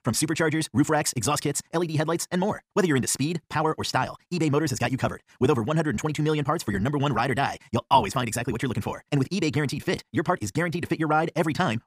from superchargers, roof racks, exhaust kits, LED headlights, and more. Whether you're into speed, power, or style, eBay Motors has got you covered. With over 122 million parts for your number one ride or die, you'll always find exactly what you're looking for. And with eBay Guaranteed Fit, your part is guaranteed to fit your ride every time